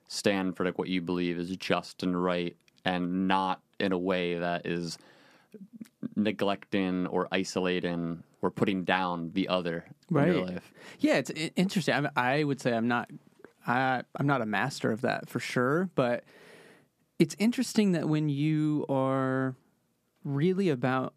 stand for like what you believe is just and right, and not in a way that is neglecting or isolating or putting down the other right. in your life. Yeah, it's interesting. I'm mean, I would say I'm not. I, I'm not a master of that for sure, but it's interesting that when you are really about